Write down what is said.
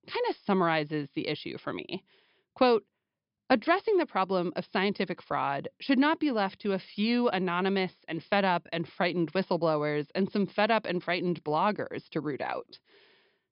kind of summarizes the issue for me. Quote, Addressing the problem of scientific fraud should not be left to a few anonymous and fed up and frightened whistleblowers and some fed up and frightened bloggers to root out.